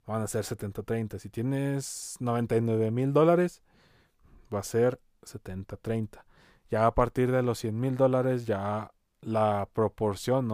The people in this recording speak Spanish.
van a ser 70-30. Si tienes 99 mil dólares, va a ser 70-30. Ya a partir de los 100 mil dólares, ya la proporción